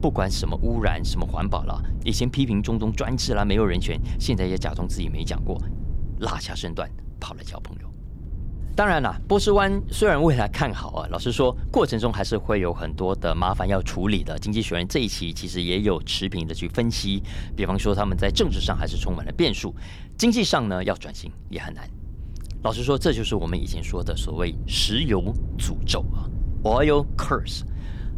管什么污染、什么环保了，以前批评中东专制啦、没有人权，现在也假装自己没讲过，拉下身段跑来交朋友。当然啦、啊，波斯湾虽然未来看好啊，老实说，过程中还是会有很多的麻烦要处理的。经济学院这一期其实也有持平的去分析，比方说他们在政治上还是充满了变数，经济上呢要转型也很难。老实说，这就是我们以前说的所谓石油诅咒啊、哦、，oil curse。